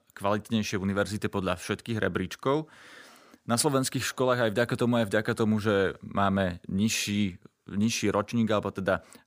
kvalitnejšie univerzity podľa všetkých rebríčkov. Na slovenských školách aj vďaka tomu, aj vďaka tomu, že máme nižší nižší ročník, alebo teda